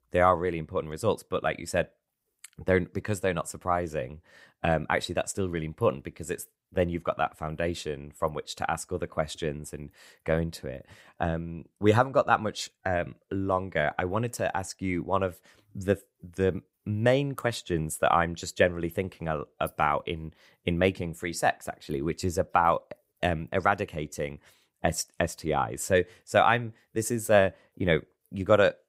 they are really important results. But like you said, they're because they're not surprising. Um, actually, that's still really important because it's. Then you've got that foundation from which to ask other questions and go into it. Um, we haven't got that much um, longer. I wanted to ask you one of the the main questions that I'm just generally thinking about in in making free sex actually, which is about um, eradicating S- STIs. So, so I'm this is a you know you got to